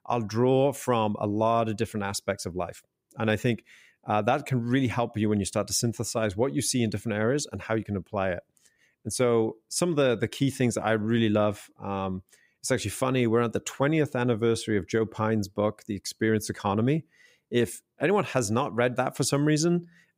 I'll draw from a lot of different aspects of life. And I think uh, that can really help you when you start to synthesize what you see in different areas and how you can apply it. And so, some of the, the key things I really love um, it's actually funny, we're at the 20th anniversary of Joe Pine's book, The Experience Economy. If anyone has not read that for some reason,